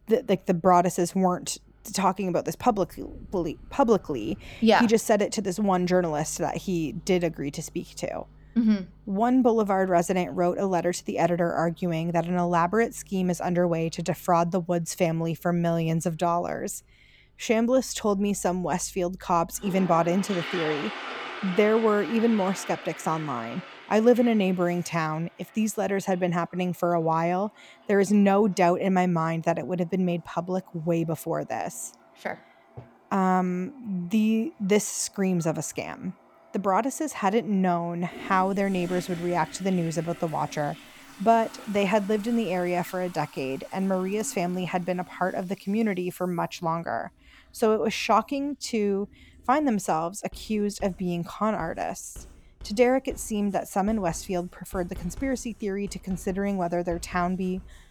th- like the Broadices weren't talking about this publicly, ble- publicly. Yeah, he just said it to this one journalist that he did agree to speak to. Mm-hmm. One boulevard resident wrote a letter to the editor arguing that an elaborate scheme is underway to defraud the Woods family for millions of dollars. Shambliss told me some Westfield cops even bought into the theory. There were even more skeptics online. I live in a neighboring town. If these letters had been happening for a while, there is no doubt in my mind that it would have been made public way before this. Sure. Um, the this screams of a scam. The Bradises hadn't known how their neighbors would react to the news about the watcher, but they had lived in the area for a decade, and Maria's family had been a part of the community for much longer. So it was shocking to find themselves accused of being con artists. To Derek it seemed that some in Westfield preferred the conspiracy theory to considering whether their town be,